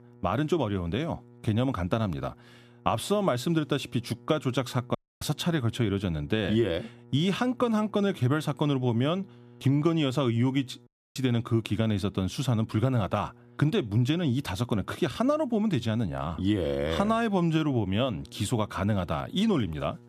말은 좀 어려운데요. 개념은 간단합니다. 앞서 말씀드렸다시피 주가 조작 사건이 다섯 차례 걸쳐 이루어졌는데 예. 이한건한 한 건을 개별 사건으로 보면 김건희 여사 의혹이 제시되는 그 기간에 있었던 수사는 불가능하다. 근데 문제는 이 다섯 건을 크게 하나로 보면 되지 않느냐 예. 하나의 범죄로 보면 기소가 가능하다 이 논리입니다